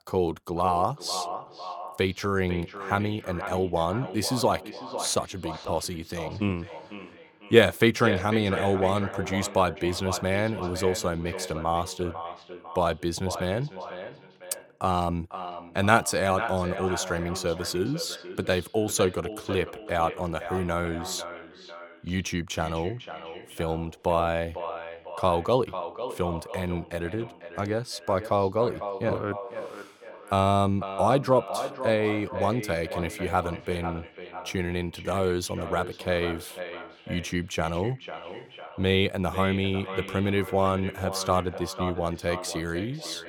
called Glass featuring Hammy and L1. This is like such a big posse thing. Mm. Yeah, featuring Hammy and L1, produced by Businessman. It was also mixed and mastered by Businessman. Um, And that's out on all the streaming services, but they've also got a clip out on the Who Knows? YouTube channel filmed by Kyle Golly filmed and edited I guess by Kyle Golly yeah right. um I dropped a one take and if you haven't been tuning into those on the Rabbit Cave YouTube channel me and the homie the primitive one have started this new one take series